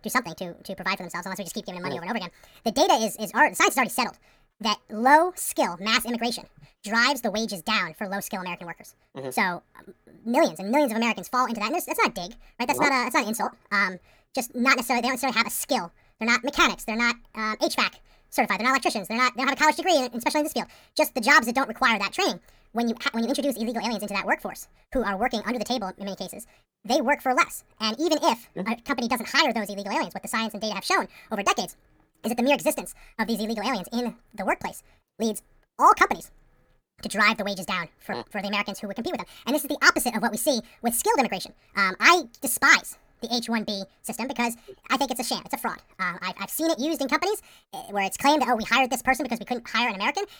do something to, to provide for themselves, unless we just keep giving them money mm-hmm. over and over again, the data is, is our the science has already settled that low skill mass immigration drives the wages down for low skill American workers. Mm-hmm. So um, millions and millions of Americans fall into that. And there's, that's not a dig, right? That's well, not a, that's not an insult. Um, just not necessarily they don't necessarily have a skill they're not mechanics they're not um, HVAC certified they're not electricians they're not they don't have a college degree especially in, in, in this field just the jobs that don't require that training when you ha- when you introduce illegal aliens into that workforce who are working under the table in many cases they work for less and even if mm-hmm. a company doesn't hire those illegal aliens what the science and data have shown over decades, is that the mere existence of these illegal aliens in the workplace leads all companies to drive the wages down for, mm. for the Americans who would compete with them? And this is the opposite of what we see with skilled immigration. Um, I despise the H 1B system because I think it's a sham, it's a fraud. Um, I've, I've seen it used in companies. Where it's claimed that, oh, we hired this person because we couldn't hire an American.